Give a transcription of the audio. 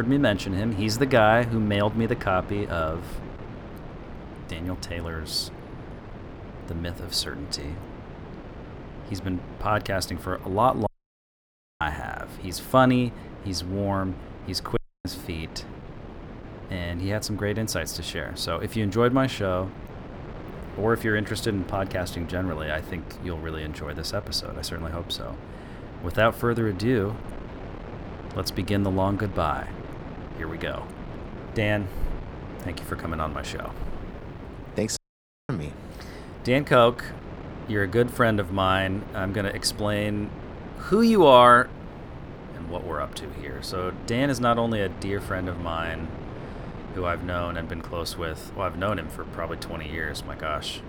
me mention him. He's the guy who mailed me the copy of Daniel Taylor's The Myth of Certainty. He's been podcasting for a lot longer I have. He's funny, he's warm, he's quick his feet. And he had some great insights to share. So, if you enjoyed my show, or if you're interested in podcasting generally, I think you'll really enjoy this episode. I certainly hope so. Without further ado, let's begin the long goodbye. Here we go. Dan, thank you for coming on my show. Thanks so having me. Dan Koch, you're a good friend of mine. I'm going to explain who you are and what we're up to here. So, Dan is not only a dear friend of mine. Who I've known and been close with. Well, I've known him for probably 20 years. My gosh,